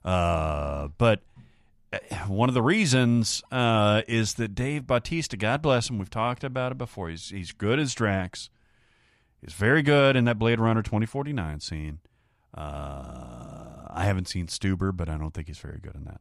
but one of the reasons, uh, is that Dave Bautista, God bless him, we've talked about it before. He's he's good as Drax, he's very good in that Blade Runner 2049 scene. Uh, I haven't seen Stuber, but I don't think he's very good in